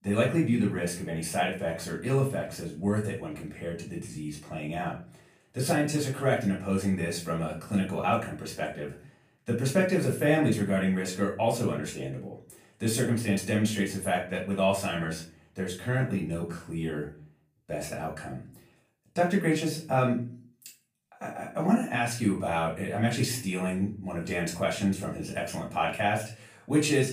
they likely view the risk of any side effects or ill effects as worth it when compared to the disease playing out. The scientists are correct in opposing this from a clinical outcome perspective. The perspectives of families regarding risk are also understandable. This circumstance demonstrates the fact that with Alzheimer's, there's currently no clear best outcome. Dr. Gracious, um, I, I want to ask you about I'm actually stealing one of Dan's questions from his excellent podcast, which is